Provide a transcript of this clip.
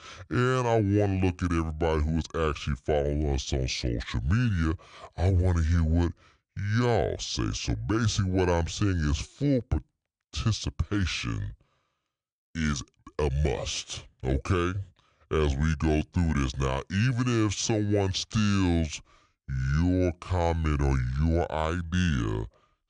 And I wanna look at everybody who is actually following us on social media. I wanna hear what y'all say. So basically, what I'm saying is full participation is a must, okay? As we go through this. Now, even if someone steals your comment or your idea,